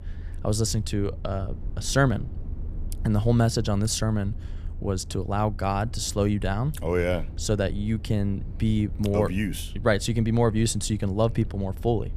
I was listening to a, a sermon, and the whole message on this sermon was to allow God to slow you down. Oh yeah. So that you can be more of use. Right. So you can be more of use and so you can love people more fully.